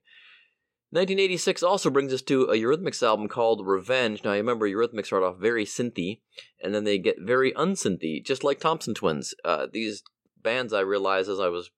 1986 also brings us to a Eurythmics album called Revenge. Now, I remember Eurythmics start off very synthy, and then they get very unsynthy, just like Thompson Twins. Uh, these bands I realized as I was